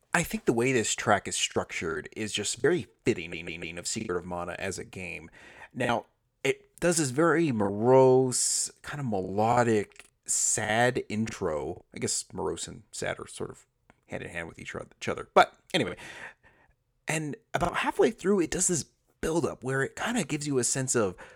I think the way this track is structured is just very fitting of Secret of Mana as a game. Now, it does this very morose, kind of melodic, sad intro. I guess morose and sad are sort of hand in hand with each other. But anyway, and about halfway through, it does this build up where it kinda gives you a sense of